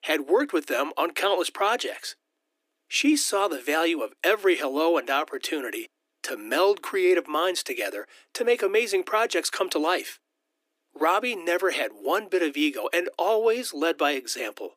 had worked with them on countless projects. She saw the value of every hello and opportunity to meld creative minds together to make amazing projects come to life. Robbie never had one bit of ego, and always led by example.